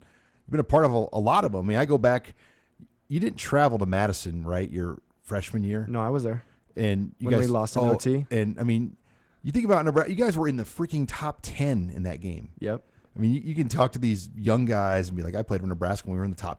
Been a part of a, a lot of them. I mean, I go back. You didn't travel to Madison, right? Your freshman year. No, I was there. And you when guys we lost in oh, an OT, and I mean, you think about Nebraska. You guys were in the freaking top ten in that game. Yep. I mean, you, you can talk to these young guys and be like, I played for Nebraska, when we were in the top